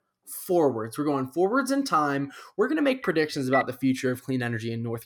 forwards. We're going forwards in time. We're going to make predictions about the future of clean energy in North